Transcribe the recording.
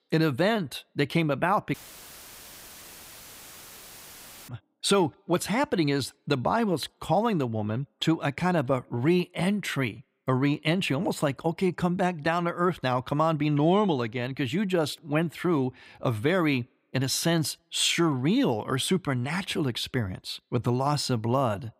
an event that came about because So, what's happening is the Bible's calling the woman to a kind of a re entry, a re entry, almost like, okay, come back down to earth now, come on, be normal again, because you just went through a very in a sense, surreal or supernatural experience with the loss of blood